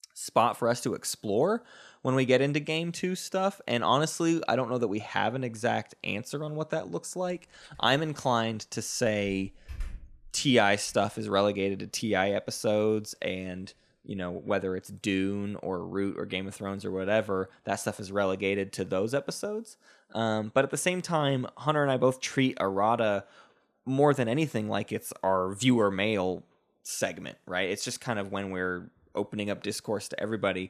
spot for us to explore when we get into game two stuff. And honestly, I don't know that we have an exact answer on what that looks like. I'm inclined to say TI stuff is relegated to TI episodes and you know whether it's Dune or Root or Game of Thrones or whatever that stuff is relegated to those episodes um but at the same time Hunter and I both treat errata more than anything like it's our viewer mail segment right it's just kind of when we're opening up discourse to everybody